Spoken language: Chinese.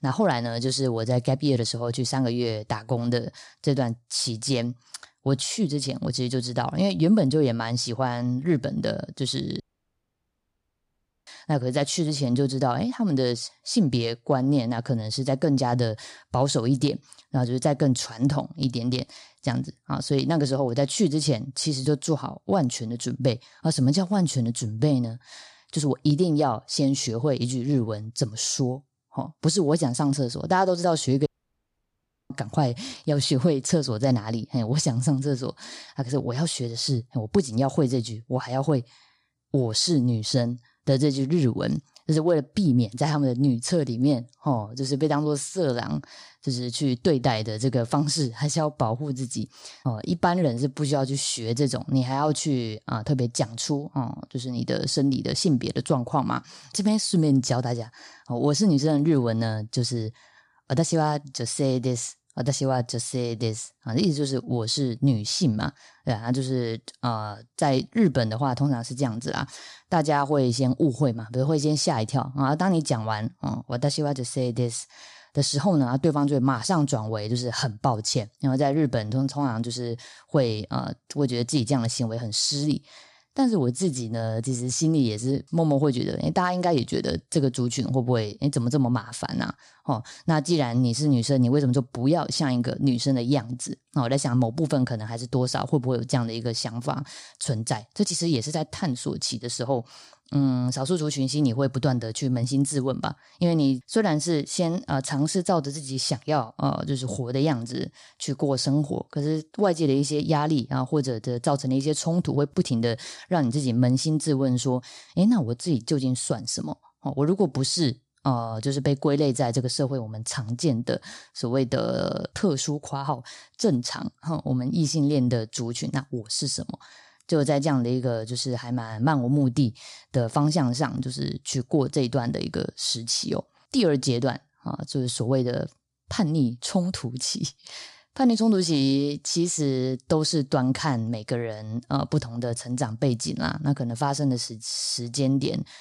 那后来呢，就是我在该毕业的时候去三个月打工的这段期间。我去之前，我其实就知道，因为原本就也蛮喜欢日本的，就是那可是在去之前就知道，哎，他们的性别观念那可能是在更加的保守一点，然后就是在更传统一点点这样子啊。所以那个时候我在去之前，其实就做好万全的准备啊。什么叫万全的准备呢？就是我一定要先学会一句日文怎么说。哦、不是我想上厕所，大家都知道学一个赶快要学会厕所在哪里。嘿我想上厕所啊，可是我要学的是，我不仅要会这句，我还要会“我是女生”的这句日文。就是为了避免在他们的女厕里面，哦，就是被当作色狼，就是去对待的这个方式，还是要保护自己哦。一般人是不需要去学这种，你还要去啊、呃，特别讲出哦，就是你的生理的性别的状况嘛。这边顺便教大家，哦、我是女生，的日文呢就是，say This。What I want to say this 啊意思就是我是女性嘛，对啊，就是呃，在日本的话通常是这样子啊，大家会先误会嘛，比如会先吓一跳啊。当你讲完啊 w h a t I want to say this 的时候呢，啊、对方就会马上转为就是很抱歉，然后在日本通常就是会啊、呃、会觉得自己这样的行为很失礼。但是我自己呢，其实心里也是默默会觉得，哎、欸，大家应该也觉得这个族群会不会，哎、欸，怎么这么麻烦啊。哦，那既然你是女生，你为什么就不要像一个女生的样子？那、哦、我在想，某部分可能还是多少会不会有这样的一个想法存在？这其实也是在探索期的时候。嗯，少数族群性你会不断的去扪心自问吧，因为你虽然是先呃尝试照着自己想要呃就是活的样子去过生活，可是外界的一些压力啊，或者的造成的一些冲突，会不停的让你自己扪心自问说：，诶那我自己究竟算什么？哦、我如果不是呃，就是被归类在这个社会我们常见的所谓的特殊夸号正常，我们异性恋的族群，那我是什么？就在这样的一个就是还蛮漫无目的的方向上，就是去过这一段的一个时期哦。第二阶段啊，就是所谓的叛逆冲突期。叛逆冲突期其实都是端看每个人啊、呃、不同的成长背景啦，那可能发生的时时间点